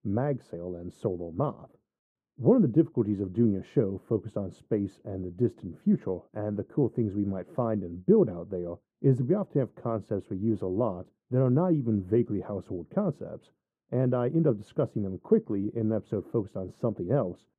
Magsail, and Solar Moth. One of the difficulties of doing a show focused on space and the distant future and the cool things we might find and build out there is that we often have concepts we use a lot that are not even vaguely household concepts, and I end up discussing them quickly in an episode focused on something else